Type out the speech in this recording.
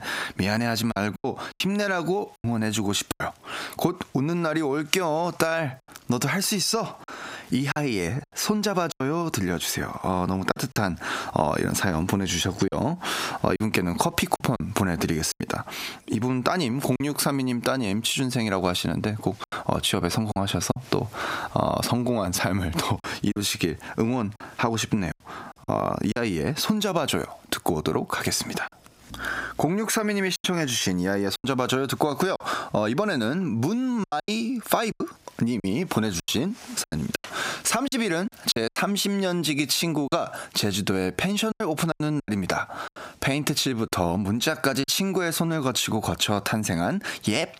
미안해 하지 말고 힘내라고 응원해 주고 싶어요. 곧 웃는 날이 올 겨, 딸. 너도 할수 있어! 이 하의에. 손잡아줘요 들려 주세요. 어 너무 따뜻한 어 이런 사연 보내 주셨고요. 어 이분께는 커피 쿠폰 보내 드리겠습니다. 이분 따님 0632님 따님 취준생이라고 하시는데 꼭어취업에 성공하셔서 또어 성공한 삶을 또 이루시길 응원하고 싶네요. 어 이아이의 손잡아줘요 듣고 오도록 하겠습니다. 0632 님이 신청해 주신 이아이의 손잡아줘요 듣고 왔고요. 어 이번에는 문마이5 님이 보내 주신 사연입니다. 30일은 제 30년지기 친구가 제주도에 펜션을 오픈하는 날입니다. 페인트칠부터 문자까지 친구의 손을 거치고 거쳐 탄생한